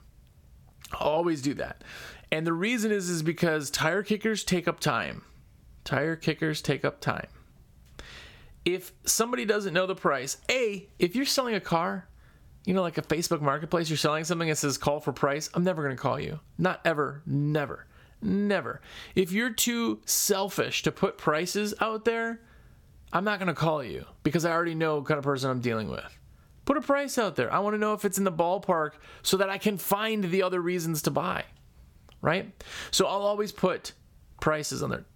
I'll always do that and the reason is is because tire kickers take up time tire kickers take up time if somebody doesn't know the price, A, if you're selling a car, you know, like a Facebook marketplace, you're selling something that says call for price, I'm never gonna call you. Not ever, never, never. If you're too selfish to put prices out there, I'm not gonna call you because I already know what kind of person I'm dealing with. Put a price out there. I want to know if it's in the ballpark so that I can find the other reasons to buy. Right? So I'll always put prices on there.